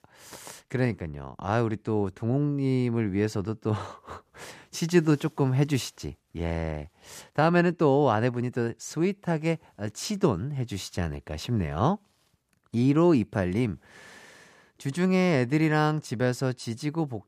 그러니까요. 아, 우리 또 동욱님을 위해서도 또 치즈도 조금 해주시지. 예. 다음에는 또 아내분이 또 스윗하게 치돈 해주시지 않을까 싶네요. 2로2 8님 주중에 애들이랑 집에서 지지고